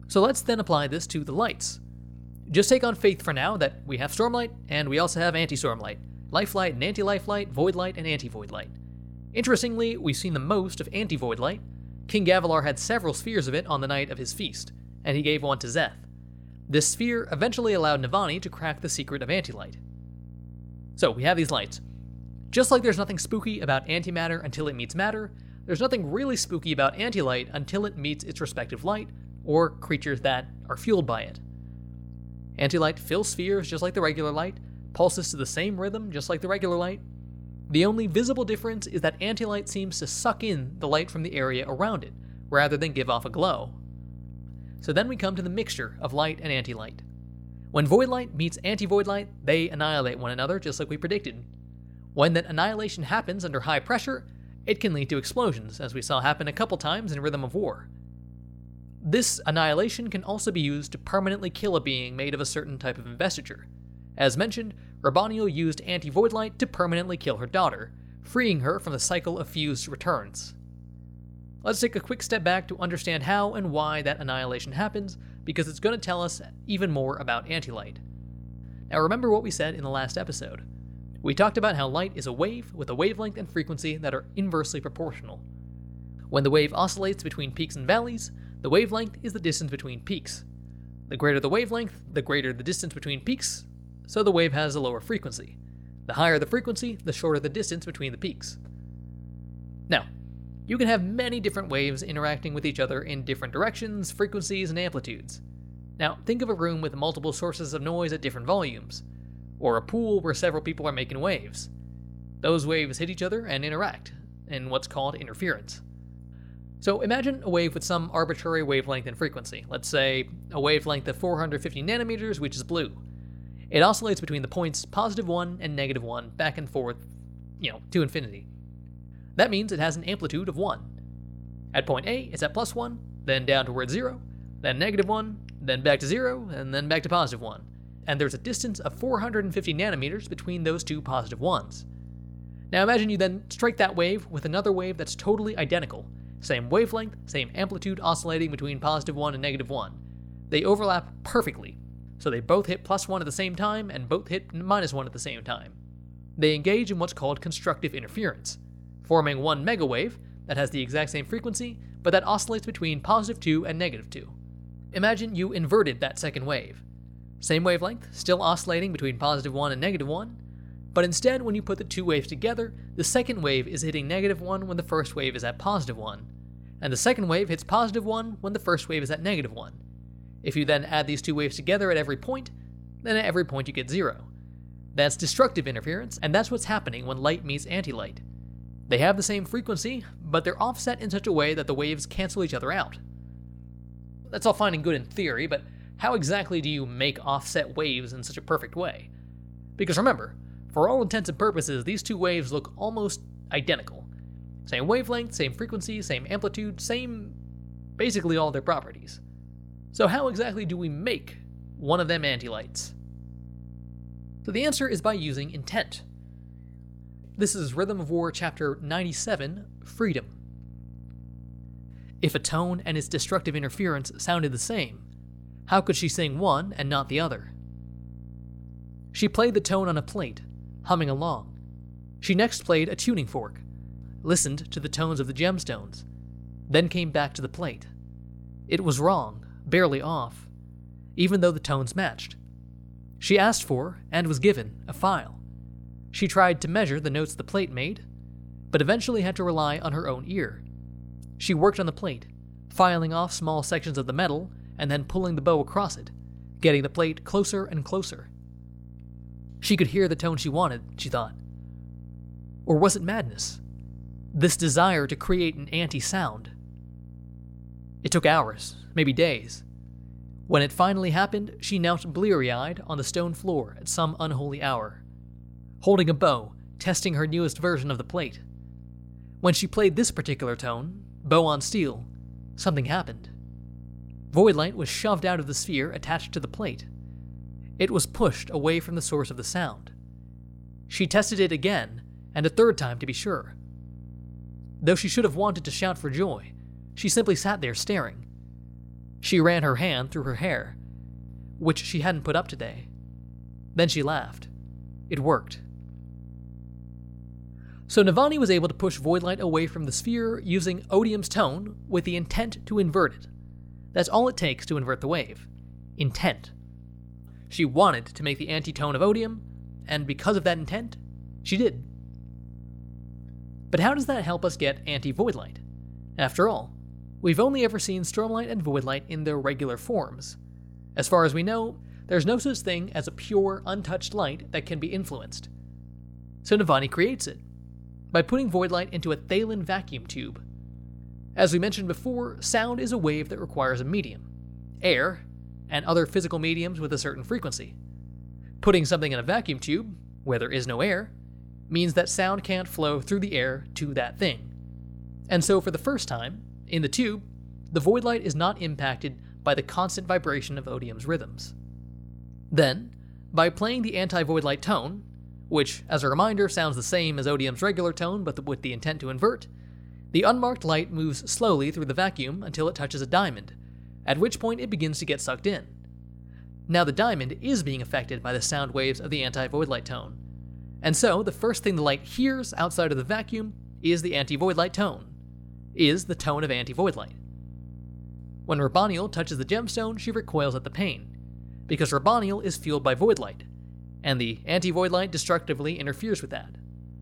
So let's then apply this to the lights. Just take on faith for now that we have stormlight and we also have anti-stormlight, life light and anti-life light, void light and anti-void light interestingly we've seen the most of anti-void light king gavilar had several spheres of it on the night of his feast and he gave one to zeth this sphere eventually allowed navani to crack the secret of anti-light so we have these lights just like there's nothing spooky about antimatter until it meets matter there's nothing really spooky about anti-light until it meets its respective light or creatures that are fueled by it anti-light fills spheres just like the regular light pulses to the same rhythm just like the regular light the only visible difference is that anti light seems to suck in the light from the area around it, rather than give off a glow. So then we come to the mixture of light and anti light. When void light meets anti void light, they annihilate one another, just like we predicted. When that annihilation happens under high pressure, it can lead to explosions, as we saw happen a couple times in Rhythm of War. This annihilation can also be used to permanently kill a being made of a certain type of investiture as mentioned urbanio used anti void light to permanently kill her daughter freeing her from the cycle of fused returns let's take a quick step back to understand how and why that annihilation happens because it's going to tell us even more about anti light now remember what we said in the last episode we talked about how light is a wave with a wavelength and frequency that are inversely proportional when the wave oscillates between peaks and valleys the wavelength is the distance between peaks the greater the wavelength the greater the distance between peaks so, the wave has a lower frequency. The higher the frequency, the shorter the distance between the peaks. Now, you can have many different waves interacting with each other in different directions, frequencies, and amplitudes. Now, think of a room with multiple sources of noise at different volumes, or a pool where several people are making waves. Those waves hit each other and interact, in what's called interference. So, imagine a wave with some arbitrary wavelength and frequency. Let's say, a wavelength of 450 nanometers, which is blue. It oscillates between the points positive 1 and negative 1 back and forth, you know, to infinity. That means it has an amplitude of 1. At point A, it's at plus 1, then down towards 0, then negative 1, then back to 0, and then back to positive 1. And there's a distance of 450 nanometers between those two positive 1s. Now imagine you then strike that wave with another wave that's totally identical same wavelength, same amplitude oscillating between positive 1 and negative 1. They overlap perfectly. So, they both hit plus 1 at the same time and both hit minus 1 at the same time. They engage in what's called constructive interference, forming one mega wave that has the exact same frequency but that oscillates between positive 2 and negative 2. Imagine you inverted that second wave. Same wavelength, still oscillating between positive 1 and negative 1, but instead when you put the two waves together, the second wave is hitting negative 1 when the first wave is at positive 1, and the second wave hits positive 1 when the first wave is at negative 1. If you then add these two waves together at every point, then at every point you get zero. That's destructive interference, and that's what's happening when light meets anti-light. They have the same frequency, but they're offset in such a way that the waves cancel each other out. That's all fine and good in theory, but how exactly do you make offset waves in such a perfect way? Because remember, for all intents and purposes, these two waves look almost identical. Same wavelength, same frequency, same amplitude, same. basically all of their properties. So, how exactly do we make one of them anti lights? So, the answer is by using intent. This is Rhythm of War, Chapter 97, Freedom. If a tone and its destructive interference sounded the same, how could she sing one and not the other? She played the tone on a plate, humming along. She next played a tuning fork, listened to the tones of the gemstones, then came back to the plate. It was wrong. Barely off, even though the tones matched. She asked for, and was given, a file. She tried to measure the notes the plate made, but eventually had to rely on her own ear. She worked on the plate, filing off small sections of the metal and then pulling the bow across it, getting the plate closer and closer. She could hear the tone she wanted, she thought. Or was it madness? This desire to create an anti sound. It took hours, maybe days. When it finally happened, she knelt bleary-eyed on the stone floor at some unholy hour, holding a bow, testing her newest version of the plate. When she played this particular tone, bow on steel, something happened. Void light was shoved out of the sphere attached to the plate. It was pushed away from the source of the sound. She tested it again, and a third time to be sure. Though she should have wanted to shout for joy, she simply sat there staring. She ran her hand through her hair, which she hadn't put up today. Then she laughed. It worked. So, Navani was able to push void light away from the sphere using odium's tone with the intent to invert it. That's all it takes to invert the wave intent. She wanted to make the anti tone of odium, and because of that intent, she did. But how does that help us get anti void light? After all, we've only ever seen stormlight and voidlight in their regular forms. As far as we know, there's no such thing as a pure, untouched light that can be influenced. So Navani creates it, by putting voidlight into a Thalen vacuum tube. As we mentioned before, sound is a wave that requires a medium, air, and other physical mediums with a certain frequency. Putting something in a vacuum tube, where there is no air, means that sound can't flow through the air to that thing. And so for the first time, in the tube, the void light is not impacted by the constant vibration of Odium's rhythms. Then, by playing the anti void light tone, which, as a reminder, sounds the same as Odium's regular tone but the, with the intent to invert, the unmarked light moves slowly through the vacuum until it touches a diamond, at which point it begins to get sucked in. Now, the diamond is being affected by the sound waves of the anti void light tone, and so the first thing the light hears outside of the vacuum is the anti void light tone is the tone of anti voidlight. When Rubaniel touches the gemstone, she recoils at the pain, because Rabaniel is fueled by Voidlight, and the Anti Void Light destructively interferes with that.